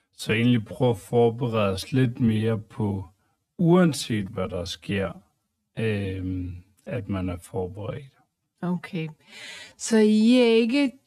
Så egentlig prøver at forberede os lidt mere på, uanset hvad der sker. Øh, at man er forberedt. Okay. Så I er ikke